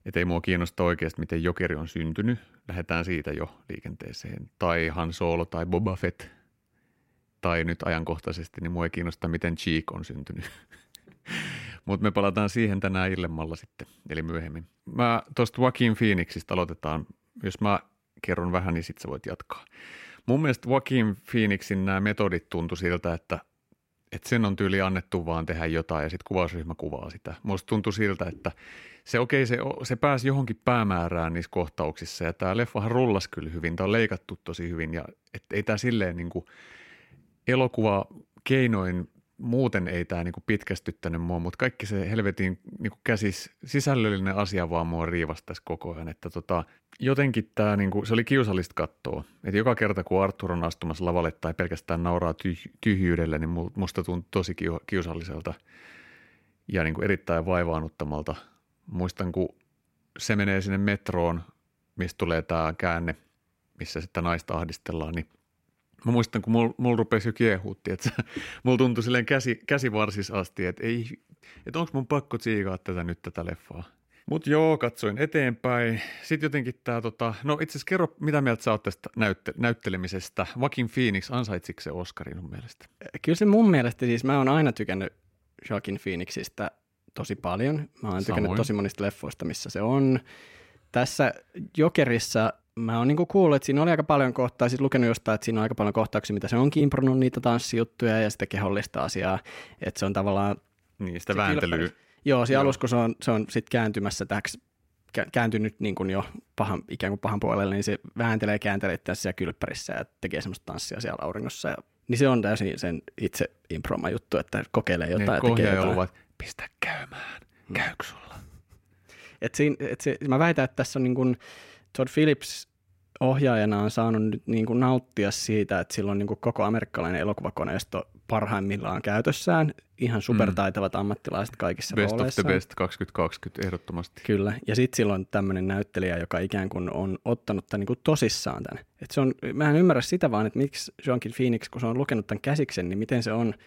Että ei mua kiinnosta oikeasti, miten jokeri on syntynyt. Lähdetään siitä jo liikenteeseen. Tai Han Solo tai Boba Fett. Tai nyt ajankohtaisesti, niin mua ei kiinnosta, miten Cheek on syntynyt. Mutta me palataan siihen tänään illemmalla sitten, eli myöhemmin. Mä tuosta Joaquin Phoenixista aloitetaan. Jos mä kerron vähän, niin sitten sä voit jatkaa. Mun mielestä Joaquin Phoenixin nämä metodit tuntui siltä, että, et sen on tyyli annettu vaan tehdä jotain ja sitten kuvausryhmä kuvaa sitä. Musta tuntui siltä, että se okei, okay, se, se pääsi johonkin päämäärään niissä kohtauksissa ja tämä leffahan rullas kyllä hyvin. Tämä on leikattu tosi hyvin ja et ei tämä silleen niinku elokuva keinoin Muuten ei tämä niinku pitkästyttänyt mua, mutta kaikki se helvetin niinku käsis sisällöllinen asia vaan mua riivasi tässä koko ajan. Että tota, jotenkin tämä niinku, oli kiusallista katsoa. Joka kerta, kun Artur on astumassa lavalle tai pelkästään nauraa tyh- tyhjyydelle, niin musta tuntui tosi kiusalliselta ja niinku erittäin vaivaannuttamalta. Muistan, kun se menee sinne metroon, missä tulee tämä käänne, missä sitten naista ahdistellaan. niin mä muistan, kun mulla mul rupesi jo kiehutti, että mulla tuntui käsi, käsivarsis asti, että ei, et onko mun pakko tsiikaa tätä nyt tätä leffaa. Mut joo, katsoin eteenpäin. Sitten jotenkin tää tota, no itse kerro, mitä mieltä sä oot tästä näytte- näyttelemisestä. Vakin Phoenix, ansaitsitko se Oscarin mun mielestä? Kyllä se mun mielestä, siis mä oon aina tykännyt Joaquin Phoenixistä tosi paljon. Mä oon tykännyt Samoin. tosi monista leffoista, missä se on. Tässä Jokerissa mä oon niinku kuullut, että siinä oli aika paljon kohtaa, sit siis lukenut jostain, että siinä on aika paljon kohtauksia, mitä se on kimpronut niitä tanssijuttuja ja sitä kehollista asiaa, että se on tavallaan... Niin, sitä sit vääntely. Joo, si alussa, kun se on, se on sitten kääntymässä kääntynyt niin jo pahan, ikään kuin pahan puolelle, niin se vääntelee ja kääntelee tässä kylppärissä ja tekee semmoista tanssia siellä auringossa. niin se on täysin sen itse improoman juttu, että kokeilee jotain ne ja tekee jotain. Ovat. pistä käymään, käyksulla sulla? Mm. et, siinä, et se, mä väitän, että tässä on niin Todd Phillips ohjaajana on saanut nyt niin kuin nauttia siitä, että silloin niin koko amerikkalainen elokuvakoneisto parhaimmillaan käytössään. Ihan supertaitavat mm. ammattilaiset kaikissa rooleissa. Best roolissa. of the best 2020 ehdottomasti. Kyllä. Ja sitten silloin on tämmöinen näyttelijä, joka ikään kuin on ottanut tämän niin kuin tosissaan tämän. mä en ymmärrä sitä vaan, että miksi Joankin Phoenix, kun se on lukenut tämän käsiksen, niin miten se on